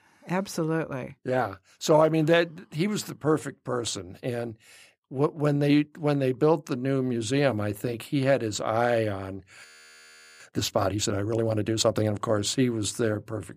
absolutely, yeah, so I mean that he was the perfect person and when they when they built the new museum, I think he had his eye on the spot. He said, "I really want to do something," and of course, he was their